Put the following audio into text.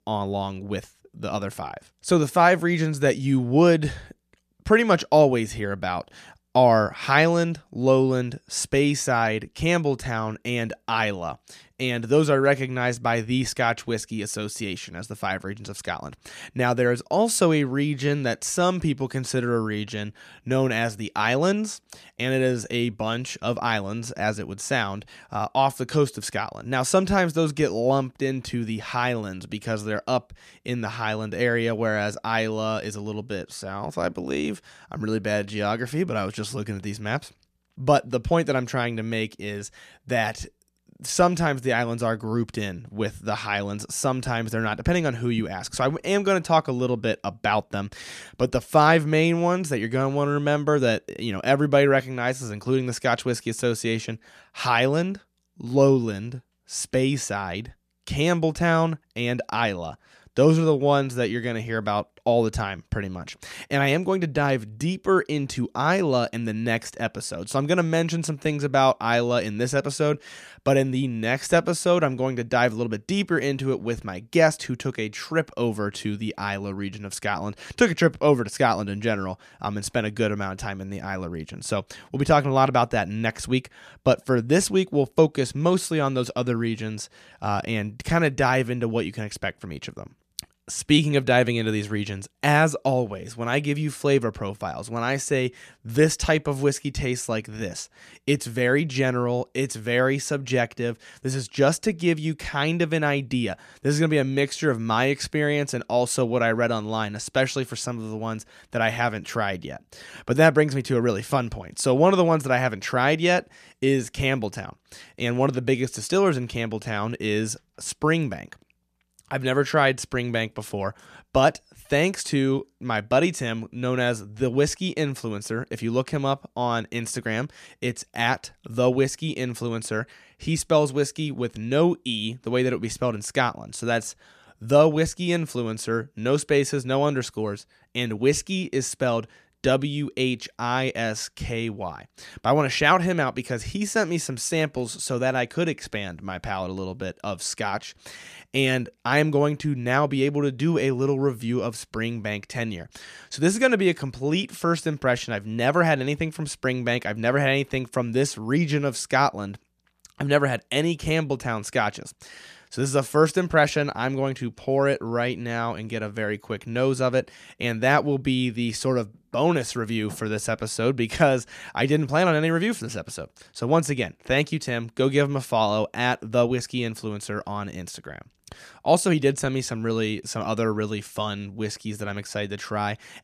all, along with the other five. So the five regions that you would pretty much always hear about are Highland, Lowland, Speyside, Campbelltown, and Isla. And those are recognized by the Scotch Whiskey Association as the five regions of Scotland. Now, there is also a region that some people consider a region known as the Islands, and it is a bunch of islands, as it would sound, uh, off the coast of Scotland. Now, sometimes those get lumped into the Highlands because they're up in the Highland area, whereas Isla is a little bit south, I believe. I'm really bad at geography, but I was just looking at these maps. But the point that I'm trying to make is that. Sometimes the islands are grouped in with the Highlands. Sometimes they're not, depending on who you ask. So I am going to talk a little bit about them, but the five main ones that you're going to want to remember that you know everybody recognizes, including the Scotch Whiskey Association: Highland, Lowland, Speyside, Campbelltown, and Isla. Those are the ones that you're going to hear about. All the time, pretty much. And I am going to dive deeper into Isla in the next episode. So I'm going to mention some things about Isla in this episode. But in the next episode, I'm going to dive a little bit deeper into it with my guest who took a trip over to the Isla region of Scotland, took a trip over to Scotland in general, um, and spent a good amount of time in the Isla region. So we'll be talking a lot about that next week. But for this week, we'll focus mostly on those other regions uh, and kind of dive into what you can expect from each of them. Speaking of diving into these regions, as always, when I give you flavor profiles, when I say this type of whiskey tastes like this, it's very general, it's very subjective. This is just to give you kind of an idea. This is going to be a mixture of my experience and also what I read online, especially for some of the ones that I haven't tried yet. But that brings me to a really fun point. So, one of the ones that I haven't tried yet is Campbelltown. And one of the biggest distillers in Campbelltown is Springbank. I've never tried Springbank before, but thanks to my buddy Tim, known as the Whiskey Influencer. If you look him up on Instagram, it's at the Whiskey Influencer. He spells whiskey with no E, the way that it would be spelled in Scotland. So that's the Whiskey Influencer, no spaces, no underscores, and whiskey is spelled. W H I S K Y. But I want to shout him out because he sent me some samples so that I could expand my palate a little bit of scotch. And I am going to now be able to do a little review of Springbank Tenure. So this is going to be a complete first impression. I've never had anything from Springbank. I've never had anything from this region of Scotland. I've never had any Campbelltown scotches. So, this is a first impression. I'm going to pour it right now and get a very quick nose of it. And that will be the sort of bonus review for this episode because I didn't plan on any review for this episode. So, once again, thank you, Tim. Go give him a follow at the Whiskey Influencer on Instagram also he did send me some really some other really fun whiskeys that i'm excited to try